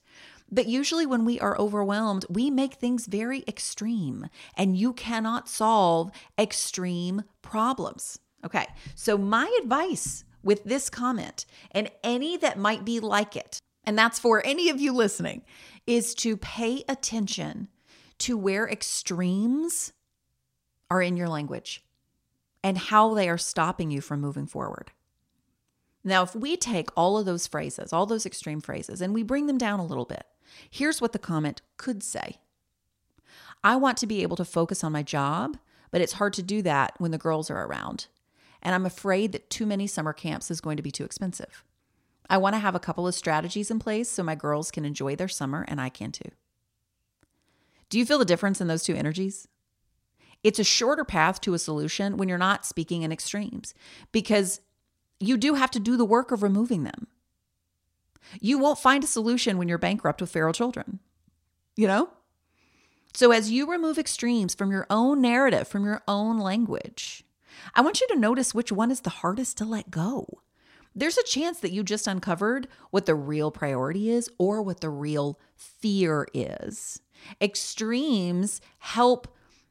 But usually, when we are overwhelmed, we make things very extreme, and you cannot solve extreme problems. Okay, so my advice with this comment and any that might be like it, and that's for any of you listening, is to pay attention to where extremes are in your language and how they are stopping you from moving forward. Now, if we take all of those phrases, all those extreme phrases, and we bring them down a little bit, here's what the comment could say I want to be able to focus on my job, but it's hard to do that when the girls are around. And I'm afraid that too many summer camps is going to be too expensive. I want to have a couple of strategies in place so my girls can enjoy their summer and I can too. Do you feel the difference in those two energies? It's a shorter path to a solution when you're not speaking in extremes because you do have to do the work of removing them. You won't find a solution when you're bankrupt with feral children, you know? So as you remove extremes from your own narrative, from your own language, I want you to notice which one is the hardest to let go. There's a chance that you just uncovered what the real priority is or what the real fear is. Extremes help